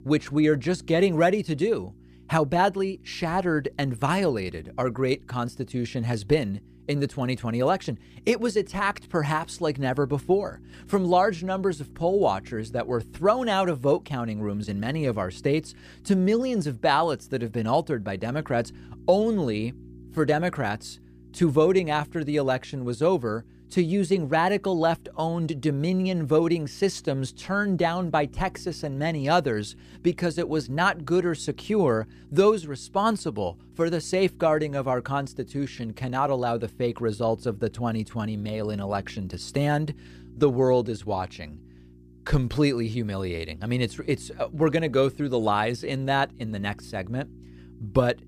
which we are just getting ready to do, how badly shattered and violated our great Constitution has been in the 2020 election? It was attacked perhaps like never before, from large numbers of poll watchers that were thrown out of vote counting rooms in many of our states to millions of ballots that have been altered by Democrats only for democrats to voting after the election was over to using radical left owned dominion voting systems turned down by Texas and many others because it was not good or secure those responsible for the safeguarding of our constitution cannot allow the fake results of the 2020 mail-in election to stand the world is watching completely humiliating i mean it's it's uh, we're going to go through the lies in that in the next segment but